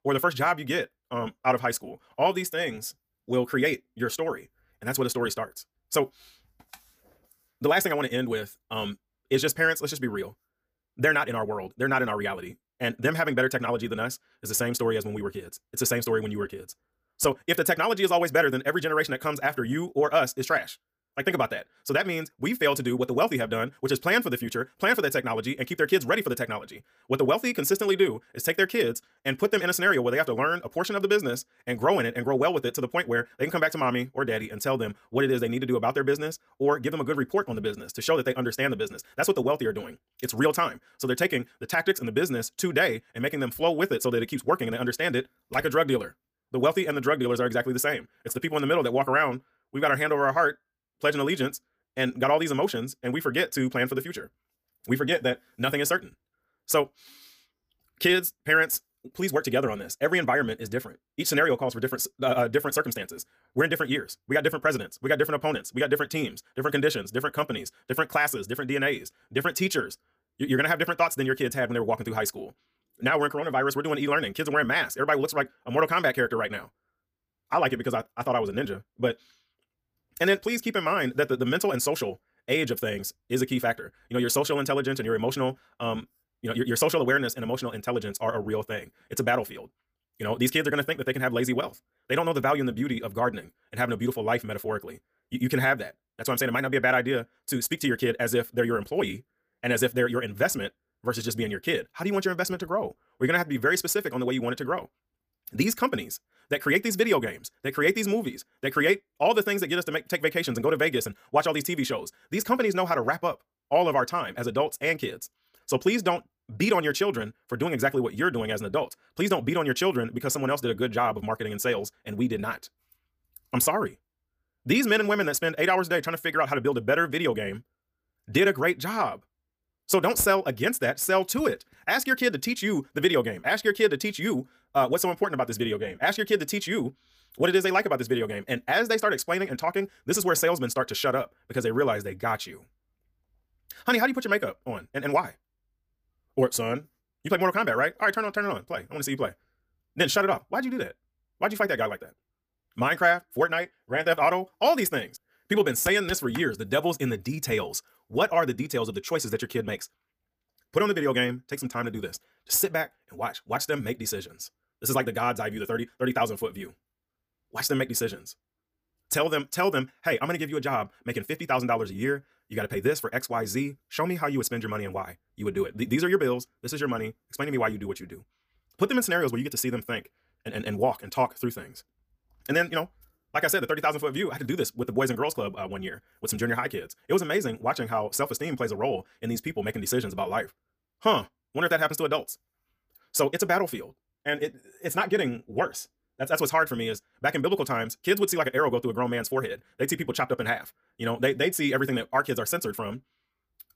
or the first job you get um, out of high school. All of these things will create your story, and that's where the story starts. So, the last thing I want to end with. Um it's just parents, let's just be real. They're not in our world. They're not in our reality. And them having better technology than us is the same story as when we were kids. It's the same story when you were kids. So, if the technology is always better than every generation that comes after you or us is trash. Like think about that. So that means we fail to do what the wealthy have done, which is plan for the future, plan for the technology and keep their kids ready for the technology. What the wealthy consistently do is take their kids and put them in a scenario where they have to learn a portion of the business and grow in it and grow well with it to the point where they can come back to mommy or daddy and tell them what it is they need to do about their business. Or give them a good report on the business to show that they understand the business. That's what the wealthy are doing. It's real time. So they're taking the tactics and the business today and making them flow with it so that it keeps working and they understand it like a drug dealer. The wealthy and the drug dealers are exactly the same. It's the people in the middle that walk around, we've got our hand over our heart, pledging allegiance. And got all these emotions, and we forget to plan for the future. We forget that nothing is certain. So, kids, parents, please work together on this. Every environment is different. Each scenario calls for different, uh, uh, different circumstances. We're in different years. We got different presidents. We got different opponents. We got different teams different conditions different companies different classes different dnas different teachers you're going to have different thoughts than your kids had when they were walking through high school now we're in coronavirus we're doing e-learning kids are wearing masks everybody looks like a mortal kombat character right now i like it because i i thought i was a ninja but and then please keep in mind that the the mental and social age of things is a key factor. You know, your social intelligence and your emotional, um, you know, your your social awareness and emotional intelligence are a real thing. It's a battlefield. You know, these kids are gonna think that they can have lazy wealth. They don't know the value and the beauty of gardening and having a beautiful life metaphorically. You you can have that. That's why I'm saying it might not be a bad idea to speak to your kid as if they're your employee. And as if they're your investment versus just being your kid. How do you want your investment to grow? Well, you're gonna to have to be very specific on the way you want it to grow. These companies that create these video games, that create these movies, that create all the things that get us to make take vacations and go to Vegas and watch all these TV shows, these companies know how to wrap up all of our time as adults and kids. So please don't. Beat on your children for doing exactly what you're doing as an adult. Please don't beat on your children because someone else did a good job of marketing and sales and we did not. I'm sorry. These men and women that spend eight hours a day trying to figure out how to build a better video game did a great job. So don't sell against that, sell to it. Ask your kid to teach you the video game. Ask your kid to teach you uh, what's so important about this video game. Ask your kid to teach you what it is they like about this video game. And as they start explaining and talking, this is where salesmen start to shut up because they realize they got you. Honey, how do you put your makeup on and, and why? Or, son you play mortal kombat right all right turn on turn it on play i want to see you play and then shut it off why'd you do that why'd you fight that guy like that minecraft fortnite grand theft auto all these things people have been saying this for years the devil's in the details what are the details of the choices that your kid makes put on the video game take some time to do this just sit back and watch, watch them make decisions. this is like the god's eye view, the 30,000-foot 30, 30, view. watch them make decisions. tell them, tell them, hey, i'm going to give you a job making $50,000 a year. you got to pay this for xyz. show me how you would spend your money and why. you would do it. Th- these are your bills. this is your money. explain to me why you do what you do. put them in scenarios where you get to see them think. And, and And walk and talk through things. And then, you know, like I said, the thirty thousand foot view, I had to do this with the Boys and Girls Club uh, one year with some junior high kids. It was amazing watching how self-esteem plays a role in these people making decisions about life. Huh? Wonder if that happens to adults. So it's a battlefield, and it it's not getting worse. that's that's what's hard for me is, Back in biblical times, kids would see like an arrow go through a grown man's forehead. They'd see people chopped up in half. you know they they'd see everything that our kids are censored from